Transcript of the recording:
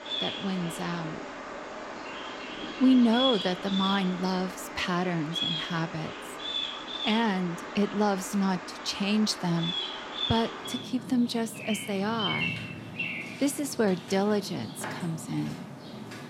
that wins out. We know that the mind loves patterns and habits, and it loves not to change them, but to keep them just as they are. This is where diligence comes in.